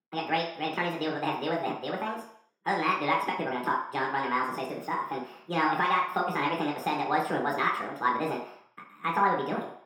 I got great, great attorneys that deal with what they have to deal with. They have to deal with things. Other than that, dude, I expect people are going to talk junk, run their mouths, and say stupid stuff. And you know, if I got focused on everything that was said that was true and was not true, which a lot of it isn't, I, I, that's all I would be doing,